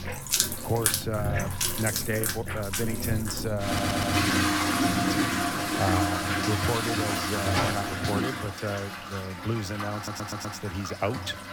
Of course. uh, Next day, uh, Binnington's uh, uh, reported as uh, or not reported, but uh, the Blues announced that he's out.